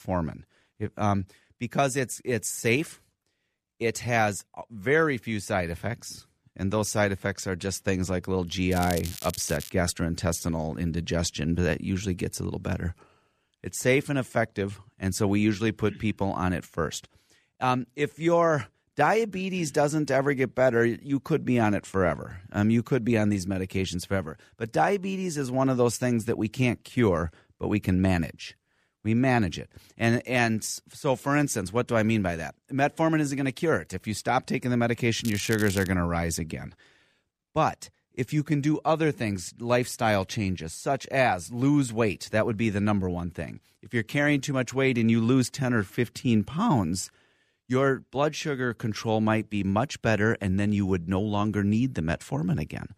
if, um, because it's, it's safe, it has very few side effects. And those side effects are just things like a little GI upset, gastrointestinal indigestion, but that usually gets a little better. It's safe and effective, and so we usually put people on it first. Um, if your diabetes doesn't ever get better, you could be on it forever. Um, you could be on these medications forever. But diabetes is one of those things that we can't cure, but we can manage. We manage it. And, and so, for instance, what do I mean by that? Metformin isn't going to cure it. If you stop taking the medication, your sugars are going to rise again. But if you can do other things, lifestyle changes, such as lose weight, that would be the number one thing. If you're carrying too much weight and you lose 10 or 15 pounds, your blood sugar control might be much better and then you would no longer need the metformin again.